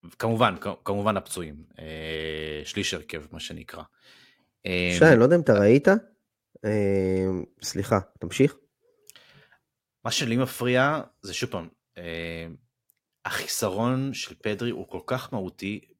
כמובן, כ- כמובן הפצועים. אה, שליש הרכב, מה שנקרא. שי, אני אה, ו- לא יודע אם ו- אתה ראית. אה, סליחה, תמשיך. מה שלי מפריע, זה שוב פעם, אה, החיסרון של פדרי הוא כל כך מהותי,